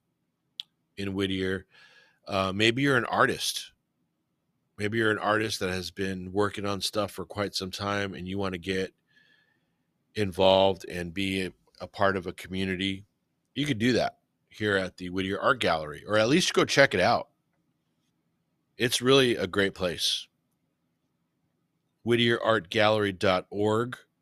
in Whittier. Uh, maybe you're an artist. Maybe you're an artist that has been working on stuff for quite some time and you want to get involved and be a part of a community. You could do that here at the Whittier Art Gallery or at least go check it out. It's really a great place WhittierArtGallery.org